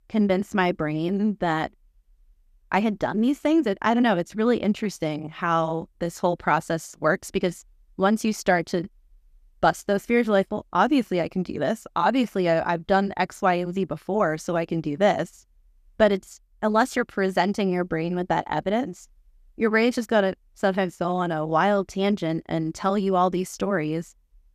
convinced my brain that I had done these things, it, I don't know, it's really interesting how this whole process works because once you start to bust those fears you're like, well, obviously I can do this. Obviously, I, I've done X, Y, and Z before, so I can do this. But it's unless you're presenting your brain with that evidence, your brain's just gonna sometimes go on a wild tangent and tell you all these stories.